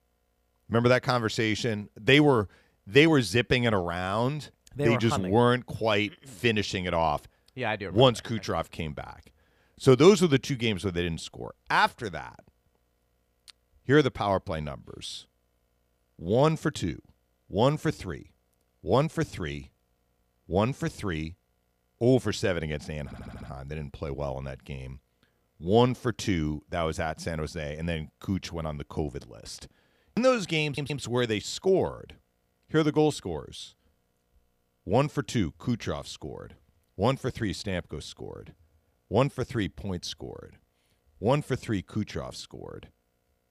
Remember that conversation? They were they were zipping it around. They, they were just humming. weren't quite finishing it off. Yeah, I do. Once that, Kucherov right. came back, so those are the two games where they didn't score. After that, here are the power play numbers: one for two, one for three, one for three, one for three, all for seven against Anaheim. They didn't play well in that game. One for two. That was at San Jose, and then Kuch went on the COVID list. In those games where they scored, here are the goal scores: one for two, Kuchrov scored; one for three, Stampko scored; one for three, Point scored; one for three, Kuchrov scored.